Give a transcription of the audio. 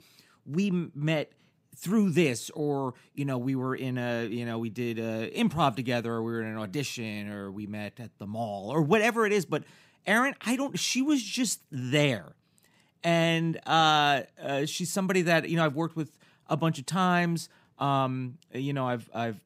we m- met through this, or, you know, we were in a – you know, we did a improv together, or we were in an audition, or we met at the mall, or whatever it is, but – Aaron, I don't. She was just there, and uh, uh, she's somebody that you know. I've worked with a bunch of times. Um, you know, I've I've